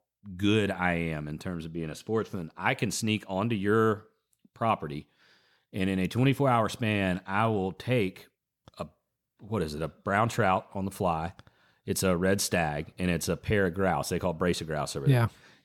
good I am in terms of being a sportsman. I can sneak onto your property and in a 24-hour span, I will take a what is it, a brown trout on the fly. It's a red stag and it's a pair of grouse, they call brace of grouse over there." Yeah.